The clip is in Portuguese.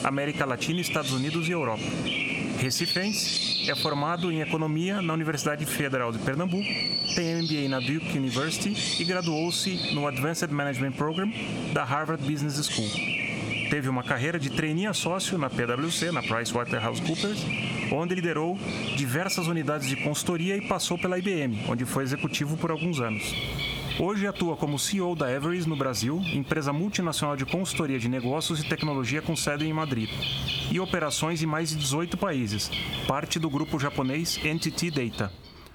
América Latina, Estados Unidos e Europa. Recifeense é formado em Economia na Universidade Federal de Pernambuco, tem MBA na Duke University e graduou-se no Advanced Management Program da Harvard Business School. Teve uma carreira de treininha sócio na PWC, na PricewaterhouseCoopers, onde liderou. Diversas unidades de consultoria e passou pela IBM, onde foi executivo por alguns anos. Hoje atua como CEO da Everest no Brasil, empresa multinacional de consultoria de negócios e tecnologia com sede em Madrid, e operações em mais de 18 países, parte do grupo japonês NTT Data.